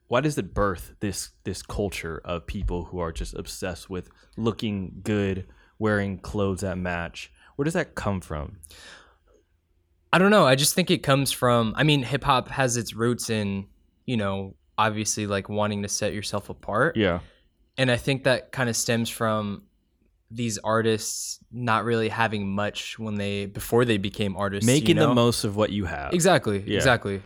Why does it birth this this culture of people who are just obsessed with looking good, wearing clothes that match? Where does that come from? I don't know. I just think it comes from. I mean, hip hop has its roots in. You know, obviously, like wanting to set yourself apart. Yeah, and I think that kind of stems from these artists not really having much when they before they became artists, making you know? the most of what you have. Exactly. Yeah. Exactly.